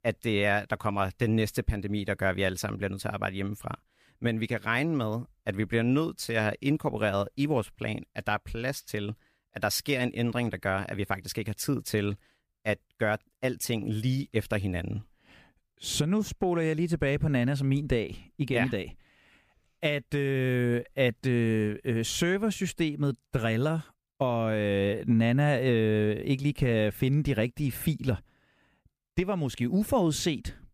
at det er, der kommer den næste pandemi, der gør, at vi alle sammen bliver nødt til at arbejde hjemmefra. Men vi kan regne med, at vi bliver nødt til at have inkorporeret i vores plan, at der er plads til, at der sker en ændring, der gør, at vi faktisk ikke har tid til at gøre alting lige efter hinanden. Så nu spoler jeg lige tilbage på Nana som min dag i dag. Ja. At øh, at øh, serversystemet driller og øh, Nana øh, ikke lige kan finde de rigtige filer. Det var måske uforudset, ja.